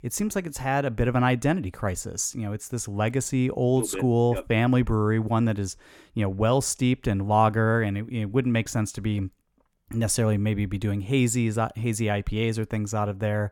seems like it's had a bit of an identity crisis. You know, it's this legacy, old little school yep. family brewery, one that is, you know, well steeped in lager, and it, it wouldn't make sense to be necessarily maybe be doing hazy's hazy IPAs or things out of there.